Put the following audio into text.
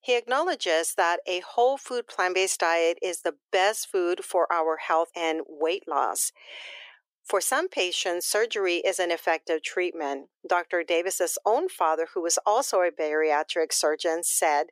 He acknowledges that a whole food, plant based diet is the best food for our health and weight loss. For some patients, surgery is an effective treatment. Dr. Davis's own father, who was also a bariatric surgeon, said